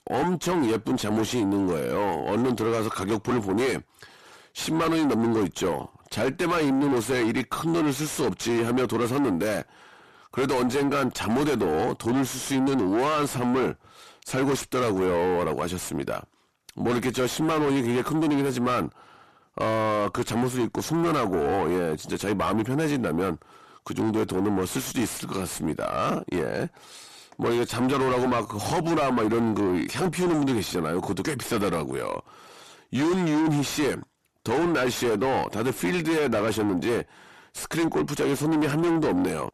엄청 예쁜 잠옷이 있는 거예요. 얼른 들어가서 가격표를 보니 10만 원이 넘는 거 있죠. 잘 때만 입는 옷에 이리 큰 돈을 쓸수 없지 하며 돌아섰는데 그래도 언젠간 잠옷에도 돈을 쓸수 있는 우아한 삶을 살고 싶더라고요. 라고 하셨습니다. 뭐, 이렇게, 저, 10만 원이 굉장히 큰 돈이긴 하지만, 어, 그 잠옷을 입고 숙면하고, 예, 진짜 자기 마음이 편해진다면, 그 정도의 돈은 뭐, 쓸 수도 있을 것 같습니다. 예. 뭐, 이 잠자로 오라고 막, 허브나, 막, 이런, 그, 향 피우는 분도 계시잖아요. 그것도 꽤 비싸더라고요. 윤, 윤희씨, 더운 날씨에도 다들 필드에 나가셨는지, 스크린 골프장에 손님이 한 명도 없네요.